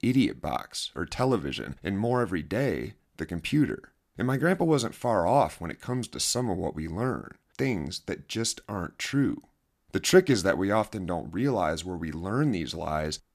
idiot box or television, and more every day, the computer. And my grandpa wasn’t far off when it comes to some of what we learn, things that just aren't true. The trick is that we often don't realize where we learn these lies